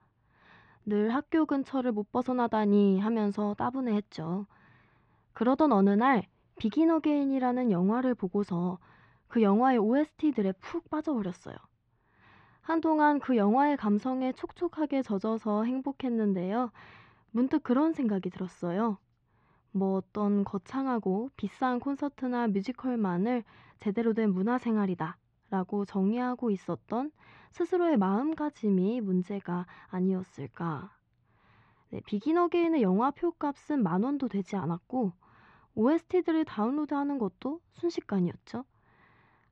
늘 학교 근처를 못 벗어나다니 하면서 따분해 했죠. 그러던 어느 날, 비기너 게인이라는 영화를 보고서 그 영화의 OST들에 푹 빠져버렸어요. 한동안 그 영화의 감성에 촉촉하게 젖어서 행복했는데요. 문득 그런 생각이 들었어요. 뭐 어떤 거창하고 비싼 콘서트나 뮤지컬만을 제대로 된 문화생활이다라고 정의하고 있었던 스스로의 마음가짐이 문제가 아니었을까? 비기너 네, 게인의 영화표 값은 만 원도 되지 않았고. OST들을 다운로드 하는 것도 순식간이었죠.